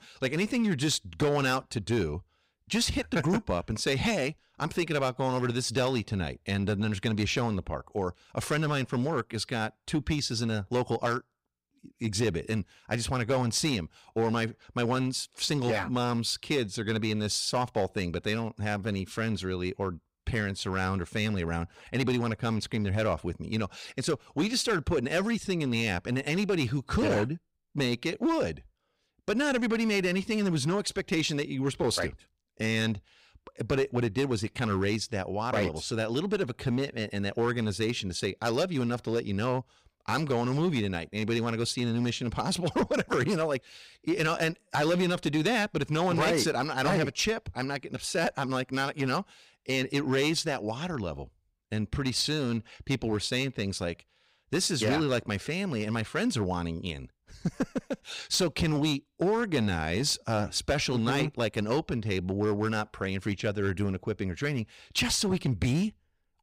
like anything you're just going out to do, just hit the group up and say, hey, I'm thinking about going over to this deli tonight. And then there's going to be a show in the park. Or a friend of mine from work has got two pieces in a local art. Exhibit, and I just want to go and see him. Or my my one single yeah. mom's kids are going to be in this softball thing, but they don't have any friends really, or parents around, or family around. Anybody want to come and scream their head off with me? You know. And so we just started putting everything in the app, and anybody who could yeah. make it would, but not everybody made anything, and there was no expectation that you were supposed right. to. And but it, what it did was it kind of raised that water right. level. So that little bit of a commitment and that organization to say I love you enough to let you know. I'm going to a movie tonight. Anybody want to go see the new Mission Impossible or whatever, you know, like you know and I love you enough to do that, but if no one right. makes it, I'm I don't right. have a chip. I'm not getting upset. I'm like not, you know, and it raised that water level. And pretty soon people were saying things like this is yeah. really like my family and my friends are wanting in. so can we organize a special night like an open table where we're not praying for each other or doing equipping or training just so we can be